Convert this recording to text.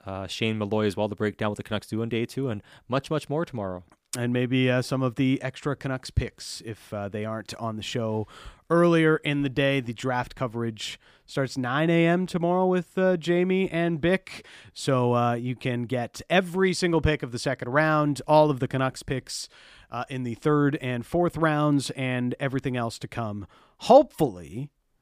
uh, Shane Malloy as well to break down what the Canucks do on day two and much much more tomorrow and maybe uh, some of the extra canucks picks if uh, they aren't on the show earlier in the day the draft coverage starts 9 a.m tomorrow with uh, jamie and bick so uh, you can get every single pick of the second round all of the canucks picks uh, in the third and fourth rounds and everything else to come hopefully